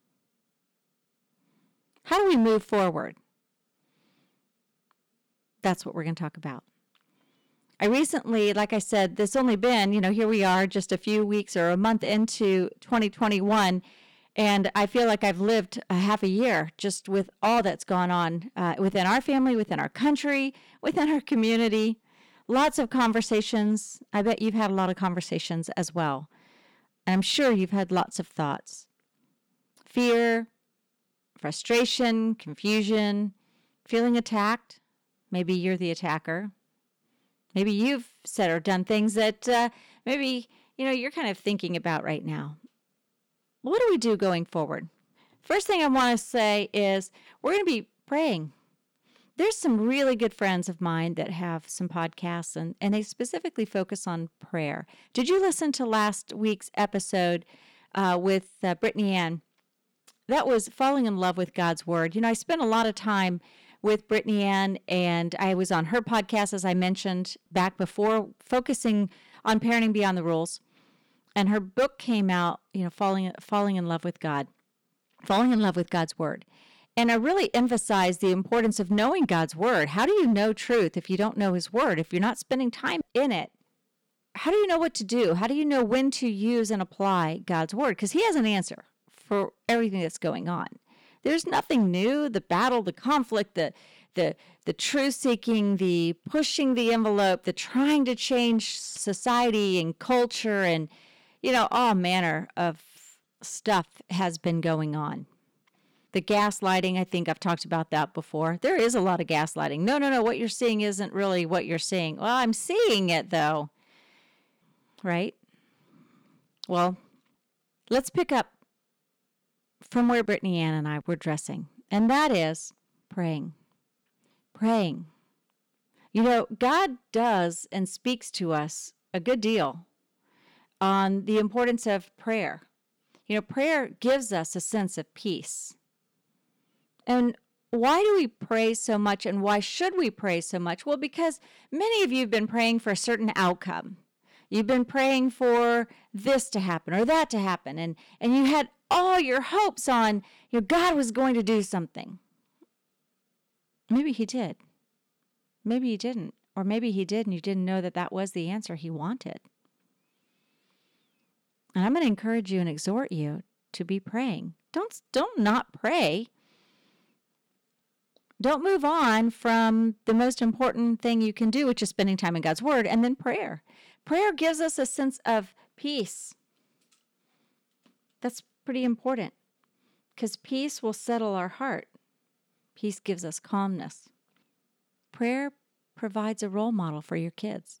How do we move forward? That's what we're going to talk about i recently like i said this only been you know here we are just a few weeks or a month into 2021 and i feel like i've lived a half a year just with all that's gone on uh, within our family within our country within our community lots of conversations i bet you've had a lot of conversations as well and i'm sure you've had lots of thoughts fear frustration confusion feeling attacked maybe you're the attacker Maybe you've said or done things that uh, maybe you know you're kind of thinking about right now. What do we do going forward? First thing I want to say is we're going to be praying. There's some really good friends of mine that have some podcasts and and they specifically focus on prayer. Did you listen to last week's episode uh, with uh, Brittany Ann? That was falling in love with God's word. You know, I spent a lot of time. With Brittany Ann, and I was on her podcast, as I mentioned back before, focusing on parenting beyond the rules. And her book came out, you know, Falling, falling in Love with God, Falling in Love with God's Word. And I really emphasized the importance of knowing God's Word. How do you know truth if you don't know His Word? If you're not spending time in it, how do you know what to do? How do you know when to use and apply God's Word? Because He has an answer for everything that's going on. There's nothing new the battle the conflict the the the truth seeking the pushing the envelope the trying to change society and culture and you know all manner of stuff has been going on. The gaslighting I think I've talked about that before. There is a lot of gaslighting. No, no, no, what you're seeing isn't really what you're seeing. Well, I'm seeing it though. Right? Well, let's pick up from where Brittany Ann and I were dressing and that is praying praying you know god does and speaks to us a good deal on the importance of prayer you know prayer gives us a sense of peace and why do we pray so much and why should we pray so much well because many of you've been praying for a certain outcome you've been praying for this to happen or that to happen and and you had all your hopes on your know, god was going to do something maybe he did maybe he didn't or maybe he did and you didn't know that that was the answer he wanted and i'm going to encourage you and exhort you to be praying don't don't not pray don't move on from the most important thing you can do which is spending time in god's word and then prayer prayer gives us a sense of peace that's Pretty important because peace will settle our heart. Peace gives us calmness. Prayer provides a role model for your kids.